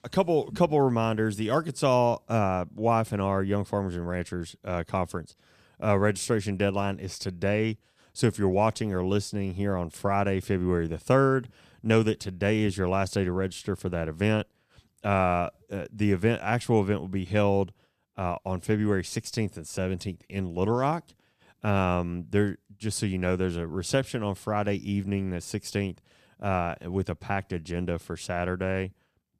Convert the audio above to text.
A couple couple reminders: the Arkansas wife uh, and our young farmers and ranchers uh, conference uh, registration deadline is today. So if you're watching or listening here on Friday, February the third, know that today is your last day to register for that event. Uh, the event actual event will be held uh, on February 16th and 17th in Little Rock. Um there just so you know, there's a reception on Friday evening the sixteenth, uh, with a packed agenda for Saturday. Uh